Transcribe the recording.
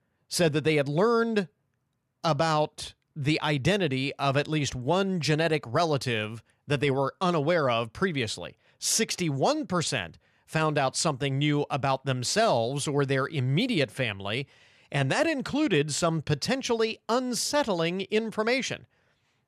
said that they had learned about the identity of at least one genetic relative that they were unaware of previously. 61% found out something new about themselves or their immediate family. And that included some potentially unsettling information.